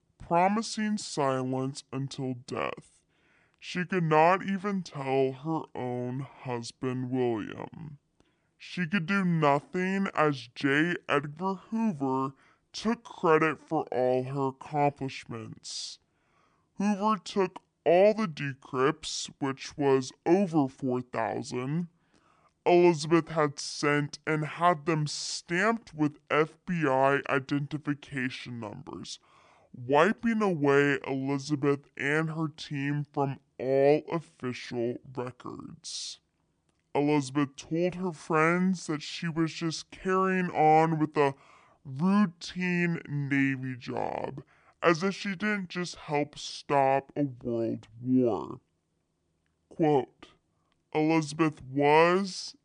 promising silence until death. She could not even tell her own husband, William. She could do nothing, as J. Edgar Hoover took credit for all her accomplishments hoover took all the decrypts which was over 4000 elizabeth had sent and had them stamped with fbi identification numbers wiping away elizabeth and her team from all official records elizabeth told her friends that she was just carrying on with a routine navy job as if she didn't just help stop a world war quote elizabeth was